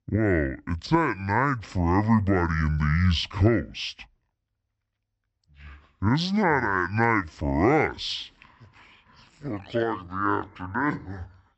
Well, it's at night for everybody in the East Coast. It's not at night for us. Four o'clock in the afternoon.